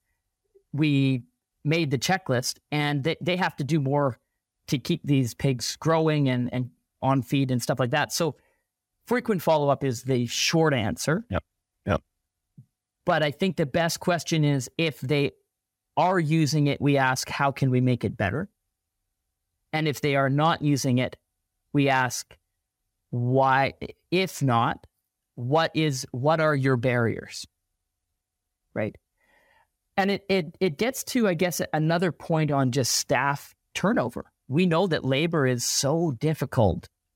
We made the checklist, and they, they have to do more to keep these pigs growing and, and on feed and stuff like that. So, frequent follow up is the short answer. Yep. Yep. But I think the best question is if they are using it, we ask how can we make it better. And if they are not using it, we ask why. If not, what is what are your barriers? Right. And it, it, it gets to, I guess, another point on just staff turnover. We know that labor is so difficult